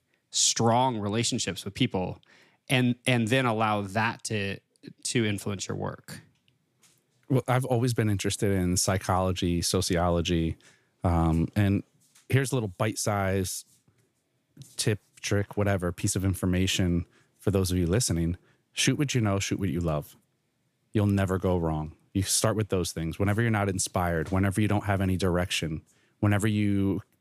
strong relationships with people, and and then allow that to to influence your work. Well, I've always been interested in psychology, sociology, um, and here's a little bite size tip, trick, whatever piece of information for those of you listening. Shoot what you know, shoot what you love. You'll never go wrong. You start with those things. Whenever you're not inspired, whenever you don't have any direction, whenever you